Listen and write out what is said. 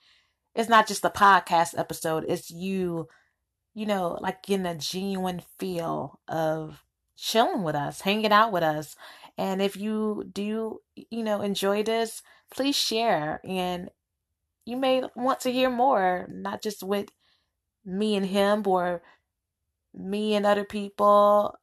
it's not just a podcast episode, it's you. You know, like getting a genuine feel of chilling with us, hanging out with us. And if you do, you know, enjoy this, please share and you may want to hear more, not just with me and him, or me and other people